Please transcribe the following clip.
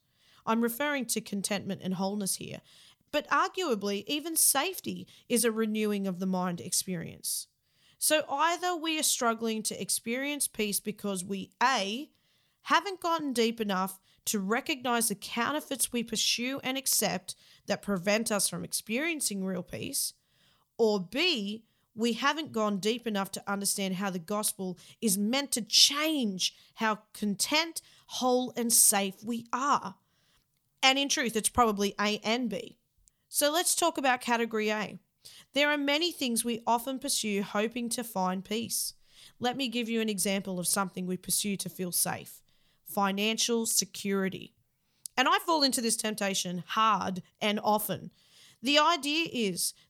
i'm referring to contentment and wholeness here but arguably even safety is a renewing of the mind experience so either we are struggling to experience peace because we a haven't gotten deep enough to recognize the counterfeits we pursue and accept that prevent us from experiencing real peace or b we haven't gone deep enough to understand how the gospel is meant to change how content, whole, and safe we are. And in truth, it's probably A and B. So let's talk about category A. There are many things we often pursue hoping to find peace. Let me give you an example of something we pursue to feel safe financial security. And I fall into this temptation hard and often. The idea is